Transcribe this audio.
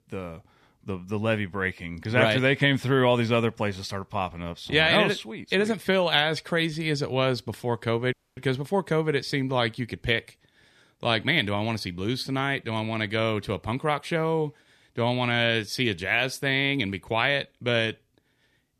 the the, the levy breaking because after right. they came through all these other places started popping up so yeah like, oh, it, sweet, it sweet. doesn't feel as crazy as it was before covid because before covid it seemed like you could pick like man do i want to see blues tonight do i want to go to a punk rock show do i want to see a jazz thing and be quiet but